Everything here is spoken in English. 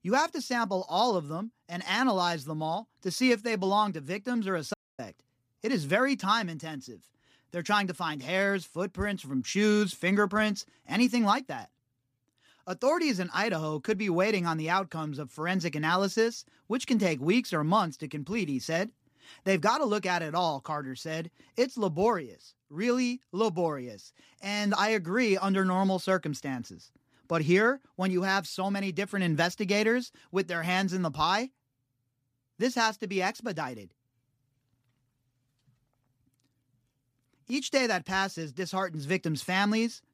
you have to sample all of them and analyze them all to see if they belong to victims or a suspect it is very time intensive. They're trying to find hairs, footprints from shoes, fingerprints, anything like that. Authorities in Idaho could be waiting on the outcomes of forensic analysis, which can take weeks or months to complete, he said. They've got to look at it all, Carter said. It's laborious, really laborious. And I agree under normal circumstances. But here, when you have so many different investigators with their hands in the pie, this has to be expedited. Each day that passes disheartens victims' families,